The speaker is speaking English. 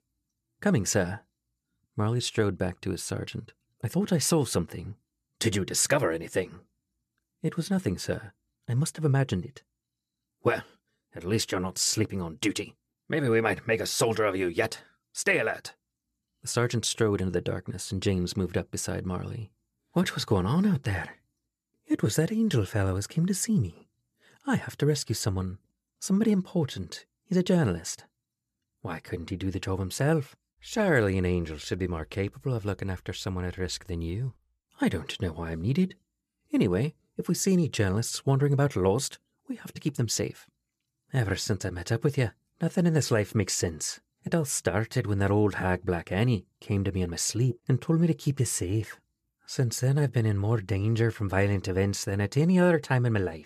Coming, sir. Marley strode back to his sergeant. I thought I saw something. Did you discover anything? It was nothing, sir. I must have imagined it. Well, at least you're not sleeping on duty. Maybe we might make a soldier of you yet. Stay alert. The sergeant strode into the darkness and James moved up beside Marley. What was going on out there? It was that angel fellow as came to see me. I have to rescue someone. Somebody important. He's a journalist. Why couldn't he do the job himself? Surely an angel should be more capable of looking after someone at risk than you. I don't know why I'm needed. Anyway, if we see any journalists wandering about lost, we have to keep them safe. Ever since I met up with you, nothing in this life makes sense. It all started when that old hag, Black Annie, came to me in my sleep and told me to keep you safe. Since then, I've been in more danger from violent events than at any other time in my